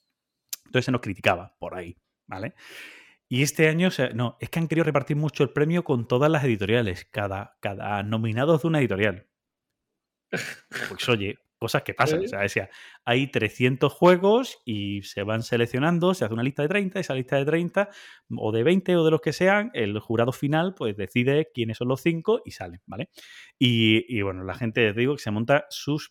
Entonces se nos criticaba por ahí, ¿vale? Y este año, o sea, no, es que han querido repartir mucho el premio con todas las editoriales, cada, cada nominado de una editorial. Pues oye. Cosas que pasan, o sea, hay 300 juegos y se van seleccionando, se hace una lista de 30, esa lista de 30, o de 20, o de los que sean, el jurado final pues decide quiénes son los 5 y sale, ¿vale? Y, y bueno, la gente, les digo que se monta sus